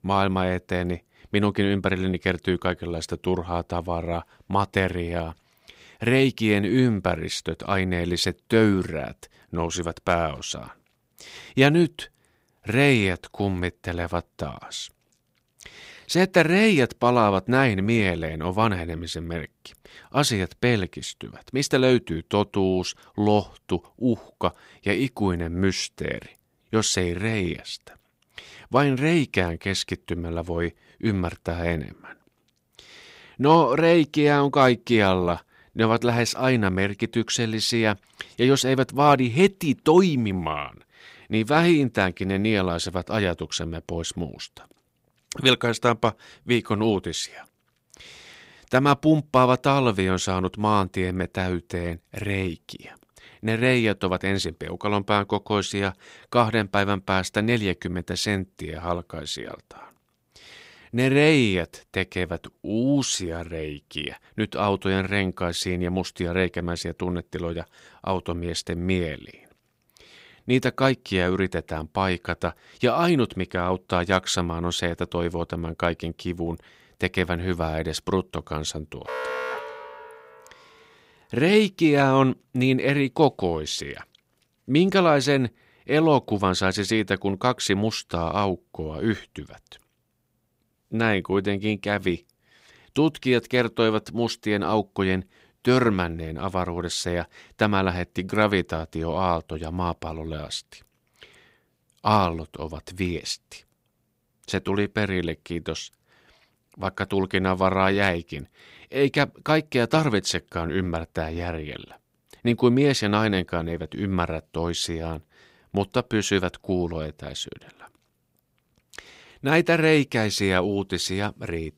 Maailma eteni, minunkin ympärilleni kertyy kaikenlaista turhaa tavaraa, materiaa. Reikien ympäristöt, aineelliset töyrät nousivat pääosaan. Ja nyt reijät kummittelevat taas. Se, että reijät palaavat näin mieleen, on vanhenemisen merkki. Asiat pelkistyvät, mistä löytyy totuus, lohtu, uhka ja ikuinen mysteeri, jos ei reiästä. Vain reikään keskittymällä voi ymmärtää enemmän. No, reikiä on kaikkialla, ne ovat lähes aina merkityksellisiä, ja jos eivät vaadi heti toimimaan, niin vähintäänkin ne nielaisevat ajatuksemme pois muusta. Vilkaistaanpa viikon uutisia. Tämä pumppaava talvi on saanut maantiemme täyteen reikiä. Ne reijät ovat ensin peukalonpään kokoisia kahden päivän päästä 40 senttiä halkaisijaltaan. Ne reijät tekevät uusia reikiä nyt autojen renkaisiin ja mustia reikämäisiä tunnettiloja automiesten mieliin. Niitä kaikkia yritetään paikata, ja ainut mikä auttaa jaksamaan on se, että toivoo tämän kaiken kivun tekevän hyvää edes bruttokansantuotteelle. Reikiä on niin eri kokoisia. Minkälaisen elokuvan saisi siitä, kun kaksi mustaa aukkoa yhtyvät? Näin kuitenkin kävi. Tutkijat kertoivat mustien aukkojen Törmänneen avaruudessa ja tämä lähetti gravitaatioaaltoja maapallolle asti. Aallot ovat viesti. Se tuli perille, kiitos, vaikka tulkinnan varaa jäikin. Eikä kaikkea tarvitsekaan ymmärtää järjellä, niin kuin mies ja nainenkaan eivät ymmärrä toisiaan, mutta pysyvät kuuloetäisyydellä. Näitä reikäisiä uutisia